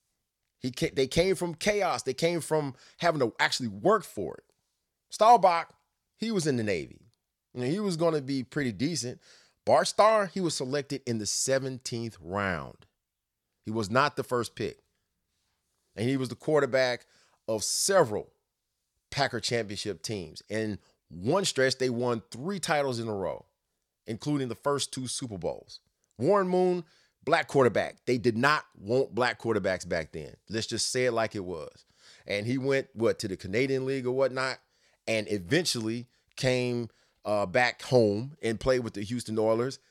He, they came from chaos, they came from having to actually work for it. Stahlbach, he was in the Navy, and you know, he was going to be pretty decent. Bar Star, he was selected in the 17th round. He was not the first pick. And he was the quarterback of several Packer championship teams. And one stretch, they won three titles in a row, including the first two Super Bowls. Warren Moon, black quarterback. They did not want black quarterbacks back then. Let's just say it like it was. And he went, what, to the Canadian League or whatnot, and eventually came uh, back home and played with the Houston Oilers.